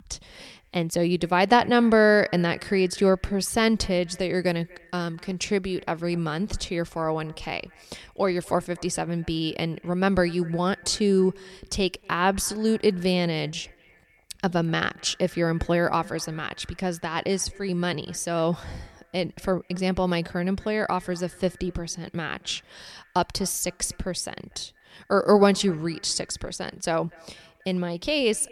And so you divide that number, and that creates your percentage that you're gonna um, contribute every month to your 401k or your 457b. And remember, you want to take absolute advantage of a match if your employer offers a match because that is free money. So, it, for example, my current employer offers a 50% match up to 6%, or, or once you reach 6%. So, in my case,